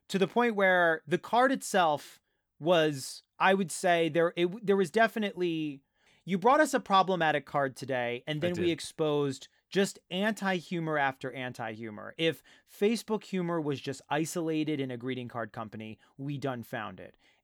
to the point where the card itself was I would say there it there was definitely you brought us a problematic card today and then we exposed just anti-humor after anti-humor. If Facebook humor was just isolated in a greeting card company, we done found it.